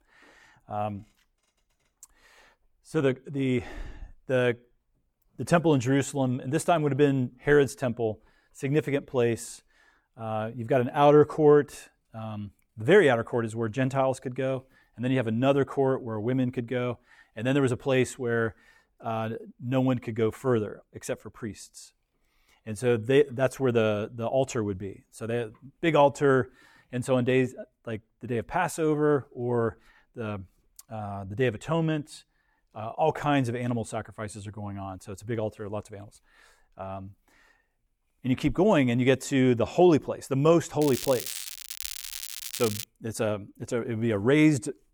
so the, the, the, the temple in jerusalem, and this time would have been herod's temple, significant place. Uh, you've got an outer court. Um, the very outer court is where gentiles could go. And then you have another court where women could go, and then there was a place where uh, no one could go further except for priests, and so they, that's where the the altar would be. So they had a big altar, and so on days like the day of Passover or the uh, the day of Atonement, uh, all kinds of animal sacrifices are going on. So it's a big altar, lots of animals, um, and you keep going, and you get to the holy place, the most holy place. So it's a it's a it would be a raised